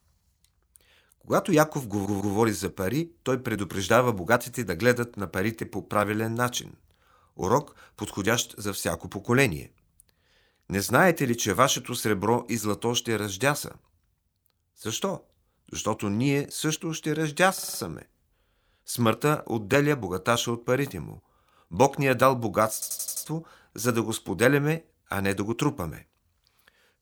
Когато Яков говори за пари, той предупреждава богатите да гледат на парите по правилен начин. Урок, подходящ за всяко поколение. Не знаете ли, че вашето сребро и злато ще раздяса? Защо? Защото ние също ще раздясаме. Смъртта отделя богаташа от парите му. Бог ни е дал богатство, за да го споделяме, а не да го трупаме.